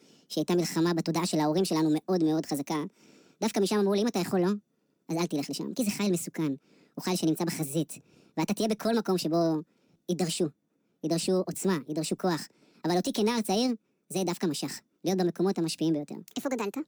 שהייתה מלחמה בתודעה של ההורים שלנו מאוד מאוד חזקה, דווקא משם אמרו לי, אם אתה יכול לא, אז אל תלך לשם, כי זה חיל מסוכן. חייל שנמצא בחזית, ואתה תהיה בכל מקום שבו יידרשו, יידרשו עוצמה, יידרשו כוח. אבל אותי כנער צעיר, זה דווקא משך, להיות במקומות המשפיעים ביותר. איפה גדלת?